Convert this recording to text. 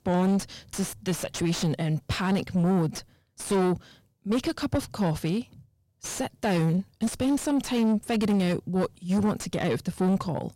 to the situation in panic mode. So make a cup of coffee, sit down, and spend some time figuring out what you want to get out of the phone call.